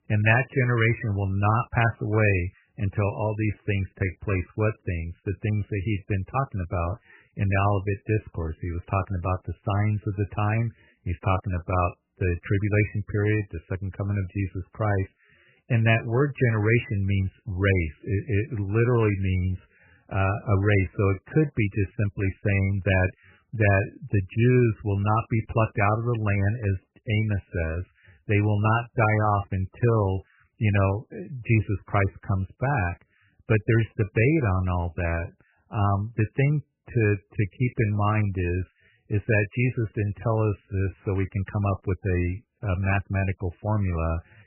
and that generation will not pass away until all these things take place. What things? The things that He'd been talking about in the Olivet discourse. He was talking about the signs of the time. He's talking about the tribulation period, the second coming of Jesus Christ. And that word generation means race. It, it literally means. Uh, A race, so it could be just simply saying that that the Jews will not be plucked out of the land, as Amos says, they will not die off until you know Jesus Christ comes back. But there's debate on all that. Um, The thing to to keep in mind is is that Jesus didn't tell us this, so we can come up with a a mathematical formula.